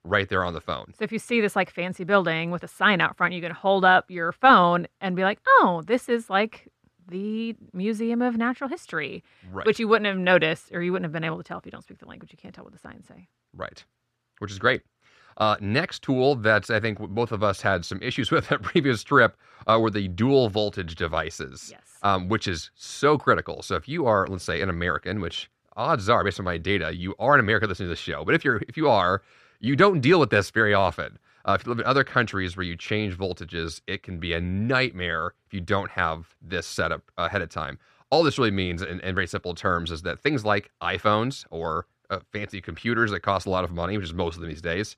right there on the phone. So, if you see this like fancy building with a sign out front, you can hold up your phone and be like, oh, this is like the Museum of Natural History, right. which you wouldn't have noticed or you wouldn't have been able to tell if you don't speak the language. You can't tell what the signs say. Right. Which is great. Uh, next tool that I think both of us had some issues with that previous trip uh, were the dual voltage devices, yes. um, which is so critical. So, if you are, let's say, an American, which Odds are, based on my data, you are in America listening to this show. But if you are, if you are, you don't deal with this very often. Uh, if you live in other countries where you change voltages, it can be a nightmare if you don't have this set up ahead of time. All this really means, in, in very simple terms, is that things like iPhones or uh, fancy computers that cost a lot of money, which is most of them these days,